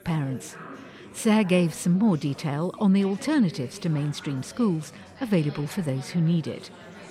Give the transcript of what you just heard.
parents. Sarah gave some more detail on the alternatives to mainstream schools available for those who need it.